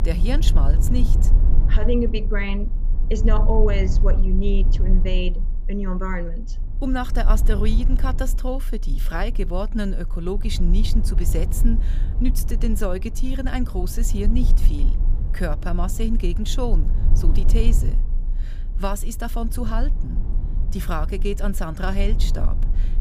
der Hirnschmalz nicht. Um nach der Asteroidenkatastrophe die frei gewordenen ökologischen Nischen zu besetzen, nützte den Säugetieren ein großes Hirn nicht viel. Körpermasse hingegen schon, so die These. Was ist davon zu halten? Die Frage geht an Sandra Heldstab.